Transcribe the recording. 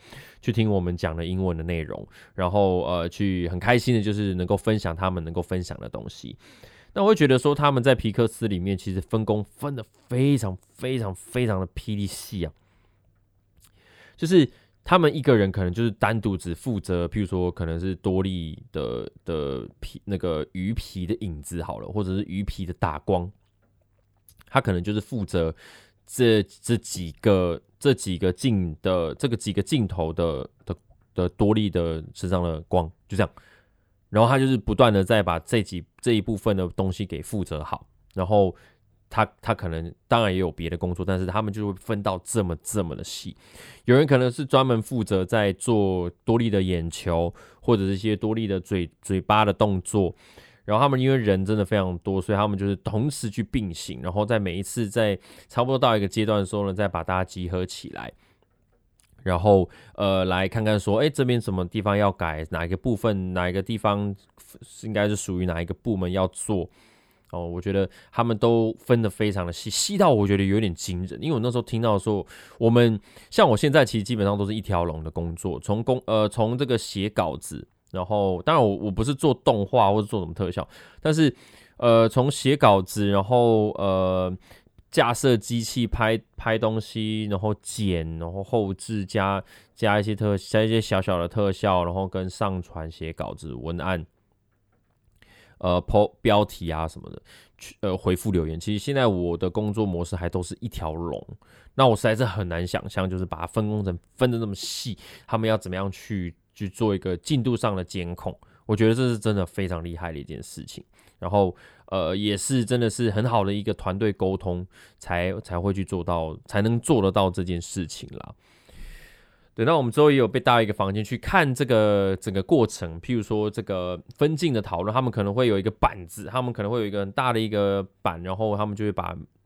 去听我们讲的英文的内容，然后呃去很开心的就是能够分享他们能够分享的东西。那我会觉得说他们在皮克斯里面其实分工分的非常非常非常的 PD 细啊，就是他们一个人可能就是单独只负责，譬如说可能是多莉的的皮那个鱼皮的影子好了，或者是鱼皮的打光，他可能就是负责这这几个这几个镜的这个几个镜头的的的多莉的身上的光，就这样。然后他就是不断的在把这几这一部分的东西给负责好，然后他他可能当然也有别的工作，但是他们就会分到这么这么的细，有人可能是专门负责在做多利的眼球或者是一些多利的嘴嘴巴的动作，然后他们因为人真的非常多，所以他们就是同时去并行，然后在每一次在差不多到一个阶段的时候呢，再把大家集合起来。然后，呃，来看看说，哎，这边什么地方要改？哪一个部分？哪一个地方应该是属于哪一个部门要做？哦，我觉得他们都分得非常的细，细到我觉得有点惊人。因为我那时候听到说，我们像我现在其实基本上都是一条龙的工作，从工呃，从这个写稿子，然后当然我我不是做动画或者做什么特效，但是呃，从写稿子，然后呃。架设机器拍拍东西，然后剪，然后后置加加一些特加一些小小的特效，然后跟上传写稿子文案，呃，抛标题啊什么的，去呃回复留言。其实现在我的工作模式还都是一条龙，那我实在是很难想象，就是把它分工成分的那么细，他们要怎么样去去做一个进度上的监控？我觉得这是真的非常厉害的一件事情。然后。呃，也是真的是很好的一个团队沟通，才才会去做到，才能做得到这件事情啦。对，那我们之后也有被带到一个房间去看这个整个过程，譬如说这个分镜的讨论，他们可能会有一个板子，他们可能会有一个很大的一个板，然后他们就会把